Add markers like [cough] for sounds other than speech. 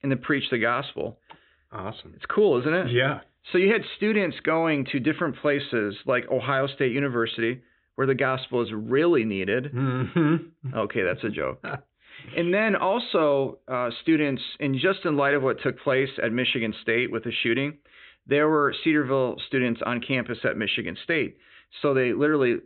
and to preach the gospel. Awesome. It's cool, isn't it? Yeah. So you had students going to different places like Ohio State University where the gospel is really needed. [laughs] okay, that's a joke. [laughs] and then also uh, students in just in light of what took place at michigan state with the shooting there were cedarville students on campus at michigan state so they literally